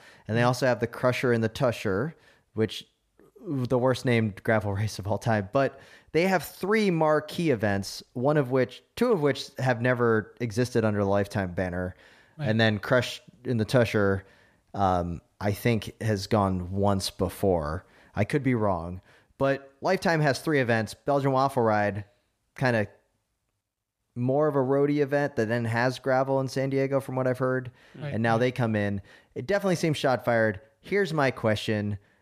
and they also have the Crusher and the Tusher, which the worst named gravel race of all time. But they have three marquee events, one of which, two of which have never existed under the Lifetime banner, right. and then Crush in the Tusher, um, I think, has gone once before. I could be wrong, but Lifetime has three events. Belgian Waffle Ride, kind of more of a roadie event that then has gravel in San Diego, from what I've heard. Right. And now they come in. It definitely seems shot fired. Here's my question okay.